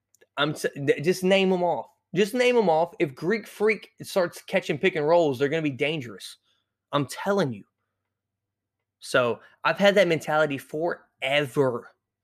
I'm t- just name them off. Just name them off. If Greek freak starts catching pick and rolls, they're going to be dangerous. I'm telling you. So I've had that mentality forever.